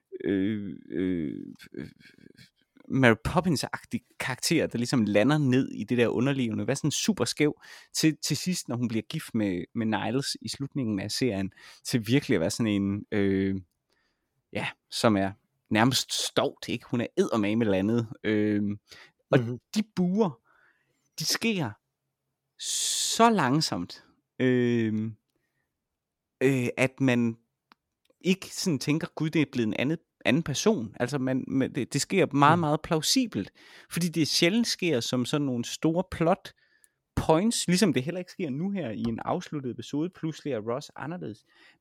øh, øh, Mary Poppins agtig karakter der ligesom lander ned i det der underlige er sådan en super skæv til til sidst når hun bliver gift med med Niles i slutningen af serien, til virkelig at være sådan en øh, ja som er nærmest stolt ikke hun er ed om det andet øh, og mm-hmm. de buer, de sker så langsomt øh, øh, at man ikke sådan tænker gud det er blevet en andet anden person. Altså, man, man, det, det sker meget, meget plausibelt, fordi det sjældent sker som sådan nogle store plot points, ligesom det heller ikke sker nu her i en afsluttet episode. Pludselig er Ross anderledes,